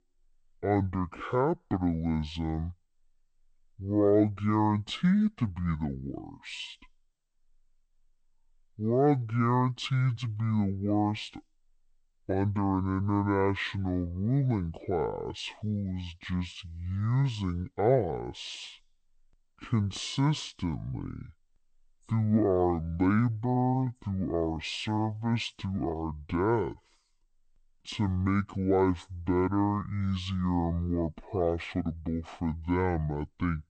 under capitalism, we're all guaranteed to be the worst. We're all guaranteed to be the worst under an international ruling class who is just using us consistently through our labor, through our service, through our death, to make life better, easier, and more profitable for them. I think